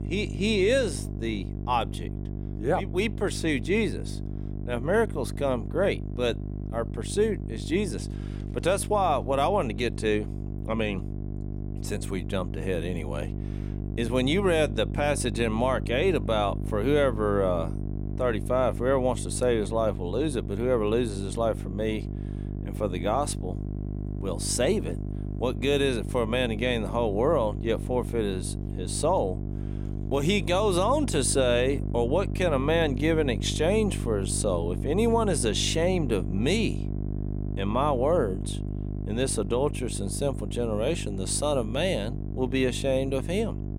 he he is the object yeah we, we pursue Jesus now miracles come great but our pursuit is Jesus but that's why what I wanted to get to, I mean, since we jumped ahead anyway, is when you read the passage in Mark 8 about for whoever uh, 35, whoever wants to save his life will lose it, but whoever loses his life for me and for the gospel will save it. What good is it for a man to gain the whole world yet forfeit his, his soul? Well, he goes on to say, or what can a man give in exchange for his soul? If anyone is ashamed of me, in my words in this adulterous and sinful generation the son of man will be ashamed of him